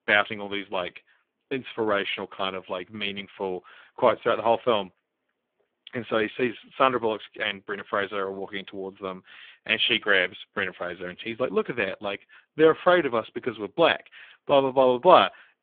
all these like inspirational kind of like meaningful quotes throughout the whole film. And so he sees Sandra Bullocks and Brenna Fraser are walking towards them, and she grabs Brenna Fraser and he's like, Look at that. Like, they're afraid of us because we're black. Blah, blah, blah, blah, blah.